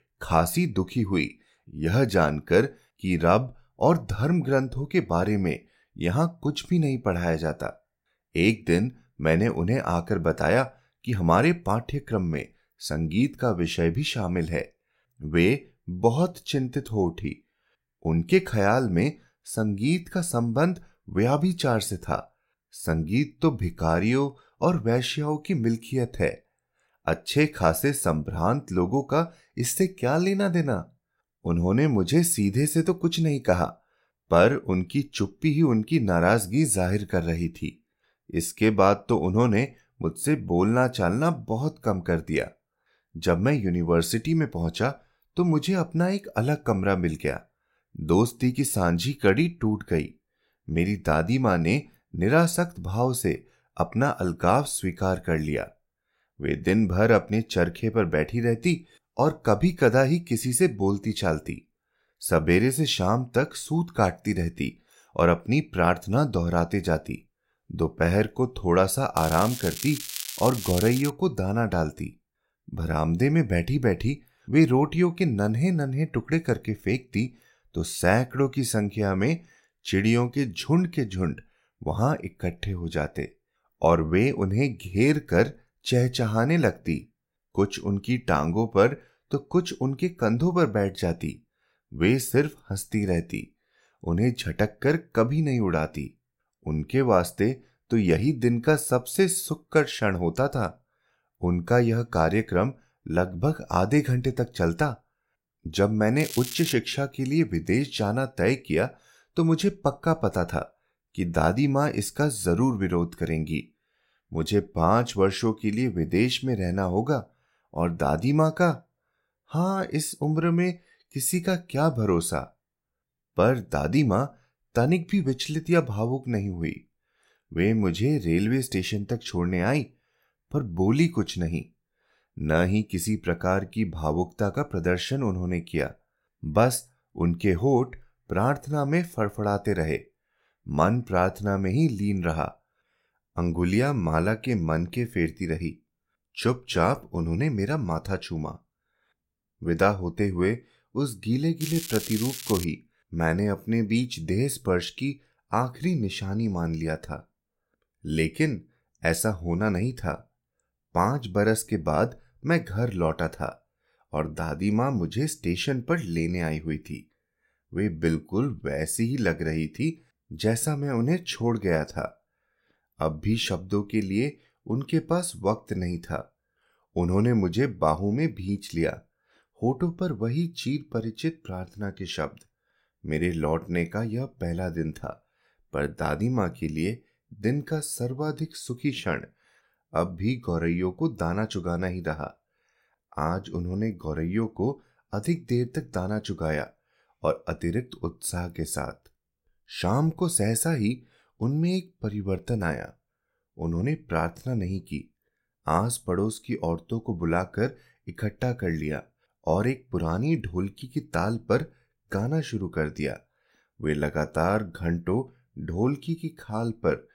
खासी दुखी हुई यह जानकर कि रब और धर्म ग्रंथों के बारे में यहां कुछ भी नहीं पढ़ाया जाता एक दिन मैंने उन्हें आकर बताया कि हमारे पाठ्यक्रम में संगीत का विषय भी शामिल है वे बहुत चिंतित हो उठी उनके ख्याल में संगीत का संबंध व्याभिचार से था संगीत तो भिकारियों और वैश्याओं की मिल्कियत है अच्छे खासे संभ्रांत लोगों का इससे क्या लेना देना उन्होंने मुझे सीधे से तो कुछ नहीं कहा पर उनकी चुप्पी ही उनकी नाराजगी जाहिर कर रही थी इसके बाद तो उन्होंने मुझसे बोलना चालना बहुत कम कर दिया जब मैं यूनिवर्सिटी में पहुंचा तो मुझे अपना एक अलग कमरा मिल गया दोस्ती की सांझी कड़ी टूट गई मेरी दादी माँ ने निरास भाव से अपना अलगाव स्वीकार कर लिया वे दिन भर अपने चरखे पर बैठी रहती और कभी कदा ही किसी से बोलती चालती सवेरे से शाम तक सूत काटती रहती और अपनी प्रार्थना दोहराते जाती दोपहर को थोड़ा सा आराम करती और गौरैयों को दाना डालती भरामदे में बैठी बैठी वे रोटियों के नन्हे नन्हे टुकड़े करके फेंकती तो सैकड़ों की संख्या में चिड़ियों के झुंड के झुंड वहां इकट्ठे हो जाते और वे उन्हें घेर कर चहचहाने लगती कुछ उनकी टांगों पर तो कुछ उनके कंधों पर बैठ जाती वे सिर्फ हंसती रहती उन्हें झटक कर कभी नहीं उड़ाती उनके वास्ते तो यही दिन का सबसे सुक्कर क्षण होता था उनका यह कार्यक्रम लगभग आधे घंटे तक चलता जब मैंने उच्च शिक्षा के लिए विदेश जाना तय किया तो मुझे पक्का पता था कि दादी माँ इसका जरूर विरोध करेंगी मुझे पांच वर्षों के लिए विदेश में रहना होगा और दादी मां का हां इस उम्र में किसी का क्या भरोसा पर दादी मां तनिक भी विचलित या भावुक नहीं हुई वे मुझे रेलवे स्टेशन तक छोड़ने आई पर बोली कुछ नहीं न ही किसी प्रकार की भावुकता का प्रदर्शन उन्होंने किया बस उनके होठ प्रार्थना में फड़फड़ाते रहे मन प्रार्थना में ही लीन रहा अंगुलिया माला के मन के फेरती रही चुपचाप उन्होंने मेरा माथा चूमा विदा होते हुए उस गीले गीले प्रतिरूप को ही मैंने अपने बीच देह स्पर्श की आखिरी निशानी मान लिया था लेकिन ऐसा होना नहीं था पांच बरस के बाद मैं घर लौटा था और दादी मां मुझे स्टेशन पर लेने आई हुई थी वे बिल्कुल वैसी ही लग रही थी जैसा मैं उन्हें छोड़ गया था अब भी शब्दों के लिए उनके पास वक्त नहीं था उन्होंने मुझे बाहों में भींच लिया होटो पर वही चीर परिचित प्रार्थना के शब्द मेरे लौटने का यह पहला दिन था पर दादी माँ के लिए दिन का सर्वाधिक सुखी क्षण अब भी गौरैयों को दाना चुगाना ही रहा आज उन्होंने गौरैयों को अधिक देर तक दाना चुगाया, और अतिरिक्त उत्साह के साथ शाम को सहसा ही उनमें एक परिवर्तन आया उन्होंने प्रार्थना नहीं की आस पड़ोस की औरतों को बुलाकर इकट्ठा कर लिया और एक पुरानी ढोलकी ढोलकी की की ताल पर पर गाना शुरू कर दिया। वे लगातार घंटों खाल पर